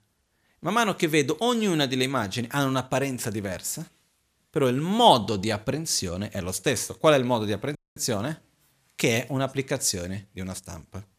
Man mano che vedo ognuna delle immagini ha un'apparenza diversa, però il modo di apprensione è lo stesso. Qual è il modo di apprensione? Che è un'applicazione di una stampa.